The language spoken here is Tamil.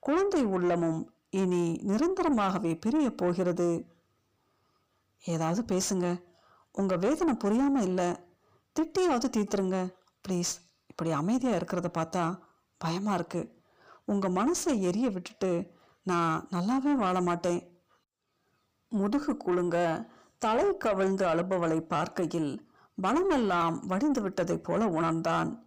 குழந்தை உள்ளமும் இனி நிரந்தரமாகவே பிரிய போகிறது ஏதாவது பேசுங்க உங்கள் வேதனை புரியாமல் இல்லை திட்டியாவது தீத்துருங்க ப்ளீஸ் இப்படி அமைதியாக இருக்கிறத பார்த்தா பயமாக இருக்குது உங்கள் மனசை எரிய விட்டுட்டு நான் நல்லாவே வாழ மாட்டேன் முதுகு குழுங்க தலை கவிழ்ந்து அழுபவளை பார்க்கையில் பலமெல்லாம் வடிந்து விட்டதைப் போல